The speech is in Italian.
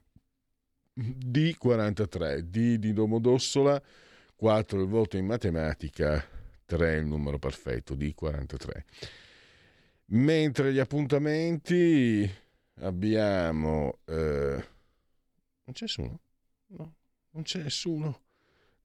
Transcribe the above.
D43 D di Domodossola 4 il voto in matematica 3 il numero perfetto D43 mentre gli appuntamenti abbiamo eh, non c'è nessuno no. non c'è nessuno